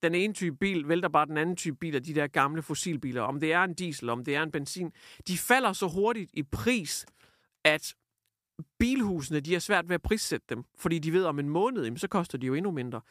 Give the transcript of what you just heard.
ene type bil vælter bare den anden type bil de der gamle fossilbiler. Om det er en diesel, om det er en benzin. De falder så hurtigt i pris, at bilhusene de er svært ved at prissætte dem. Fordi de ved, at om en måned så koster de jo endnu mindre.